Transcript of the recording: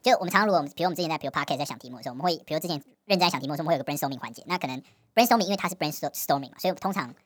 就我们常常如果我们，比如我们之前在，比如 p o r c e s t 在想题目的时候，我们会，比如之前认真在想题目的时候，我们会有个 brainstorming 环节。那可能 brainstorming，因为它是 brainstorming 嘛，所以我們通常